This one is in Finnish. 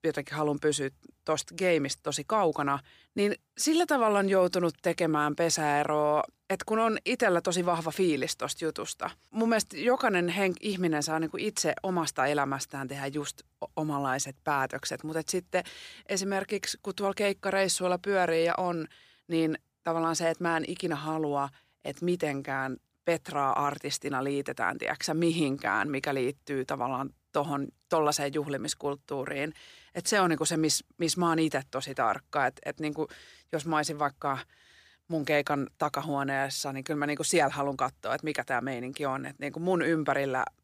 jotenkin haluan pysyä tosta geimistä tosi kaukana, niin sillä tavalla on joutunut tekemään pesäeroa, että kun on itsellä tosi vahva fiilis tosta jutusta. Mun mielestä jokainen henk- ihminen saa niinku itse omasta elämästään tehdä just o- omalaiset päätökset, mutta sitten esimerkiksi kun tuolla keikkareissuilla pyörii ja on, niin tavallaan se, että mä en ikinä halua, että mitenkään, Petraa artistina liitetään, tiedätkö mihinkään, mikä liittyy tavallaan tuohon juhlimiskulttuuriin. Et se on niinku se, missä mis mä oon itse tosi tarkka. Että et niinku, jos mä olisin vaikka mun keikan takahuoneessa, niin kyllä mä niinku siellä haluan katsoa, että mikä tämä meininki on. Niinku mun ympärillä